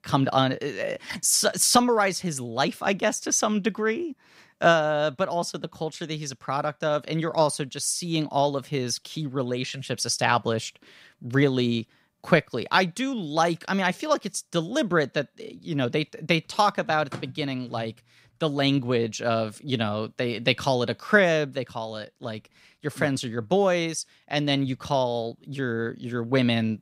come to un- uh, s- summarize his life, I guess, to some degree, uh, but also the culture that he's a product of, and you're also just seeing all of his key relationships established really quickly. I do like. I mean, I feel like it's deliberate that you know they they talk about at the beginning like. The language of, you know, they, they call it a crib, they call it, like, your friends are your boys, and then you call your your women